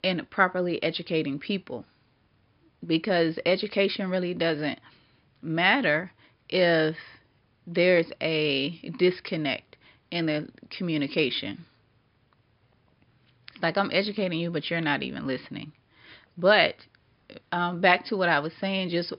in properly educating people because education really doesn't matter if there's a disconnect in the communication. It's like I'm educating you, but you're not even listening. But um, back to what I was saying, just